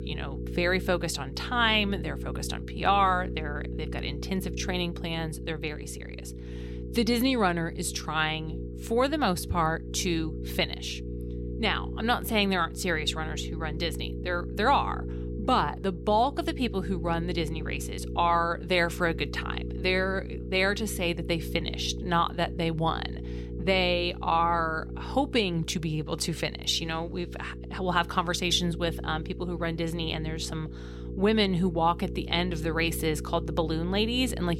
you know, very focused on time, they're focused on PR, they're they've got intensive training plans. They're very serious. The Disney runner is trying for the most part to finish. Now, I'm not saying there aren't serious runners who run Disney. There there are but the bulk of the people who run the disney races are there for a good time they're there to say that they finished not that they won they are hoping to be able to finish you know we've we'll have conversations with um, people who run disney and there's some women who walk at the end of the races called the balloon ladies and